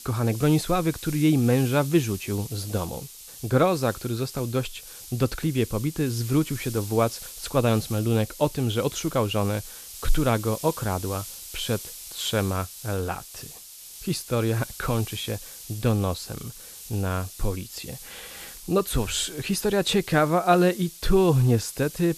kochanek Bronisławy, który jej męża wyrzucił z domu. Groza, który został dość dotkliwie pobity, zwrócił się do władz składając meldunek o tym, że odszukał żonę, która go okradła przed trzema laty. Historia kończy się donosem. Na policję. No cóż, historia ciekawa, ale i tu niestety